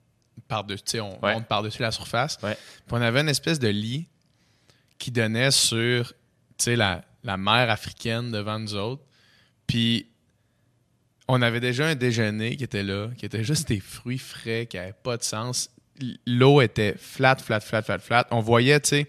par de- on ouais. monte par-dessus la surface. Puis on avait une espèce de lit qui donnait sur tu sais, la, la mer africaine devant nous autres, puis on avait déjà un déjeuner qui était là, qui était juste des fruits frais, qui avait pas de sens, l'eau était flat, flat, flat, flat, flat. on voyait, tu sais,